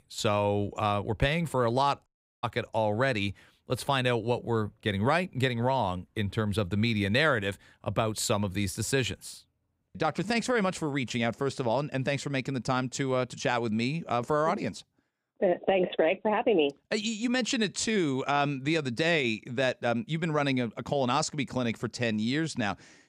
So uh, we're paying for a lot pocket already. Let's find out what we're getting right and getting wrong in terms of the media narrative about some of these decisions. Doctor, thanks very much for reaching out first of all, and, and thanks for making the time to uh, to chat with me uh, for our audience. Thanks, Greg, for having me. You mentioned it too um, the other day that um, you've been running a, a colonoscopy clinic for 10 years now.